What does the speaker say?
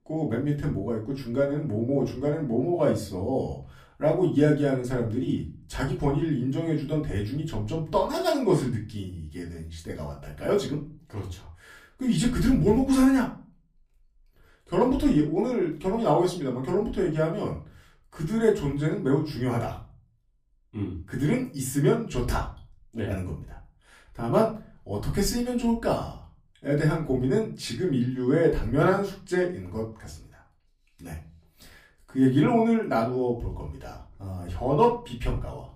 맨 밑엔 뭐가 있고, 중간에는 뭐뭐, 중간에는 뭐뭐가 있어. 라고 이야기하는 사람들이 자기 권위를 인정해주던 대중이 점점 떠나가는 것을 느끼게 된 시대가 왔달까요, 지금? 그렇죠. 그럼 이제 그들은 뭘 먹고 사느냐. 결론부터 오늘 결론이 나오겠습니다만 결론부터 얘기하면 그들의 존재는 매우 중요하다. 음. 그들은 있으면 좋다라는 네. 겁니다. 다만 어떻게 쓰이면 좋을까에 대한 고민은 지금 인류의 당면한 숙제인 것 같습니다. 네. 그 얘기를 오늘 나누어 볼 겁니다. 아, 현업 비평가와.